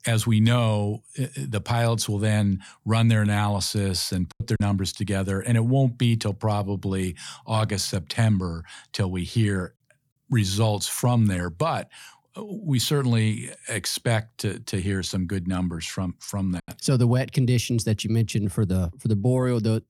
as we know, the pilots will then run their analysis and put their numbers together. And it won't be till probably August, September till we hear results from there. But we certainly expect to, to hear some good numbers from, from that. So the wet conditions that you mentioned for the, for the boreal, though,